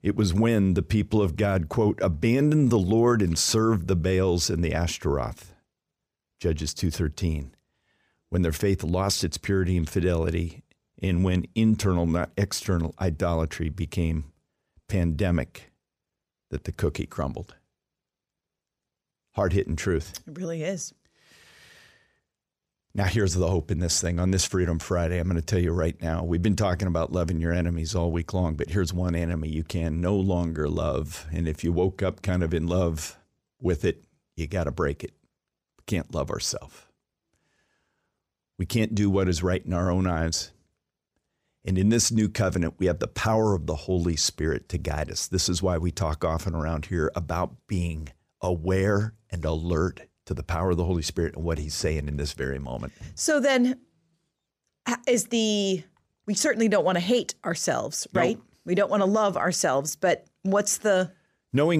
it was when the people of god quote abandoned the lord and served the baals and the ashtaroth judges two thirteen when their faith lost its purity and fidelity and when internal not external idolatry became pandemic that the cookie crumbled hard hitting truth it really is now, here's the hope in this thing. On this Freedom Friday, I'm going to tell you right now, we've been talking about loving your enemies all week long, but here's one enemy you can no longer love. And if you woke up kind of in love with it, you got to break it. We can't love ourselves. We can't do what is right in our own eyes. And in this new covenant, we have the power of the Holy Spirit to guide us. This is why we talk often around here about being aware and alert. To the power of the Holy Spirit and what he's saying in this very moment. So then is the we certainly don't want to hate ourselves, right? Nope. We don't want to love ourselves, but what's the